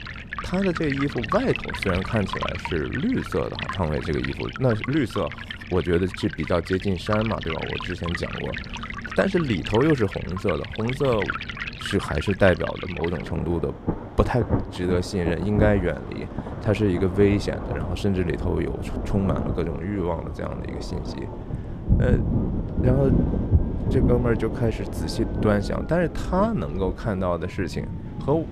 他的这个衣服外头虽然看起来是绿色的哈，汤唯这个衣服，那绿色我觉得是比较接近山嘛，对吧？我之前讲过，但是里头又是红色的，红色是还是代表了某种程度的不太值得信任，应该远离，它是一个危险的，然后甚至里头有充满了各种欲望的这样的一个信息，呃，然后这哥们儿就开始仔细端详，但是他能够看到的事情和。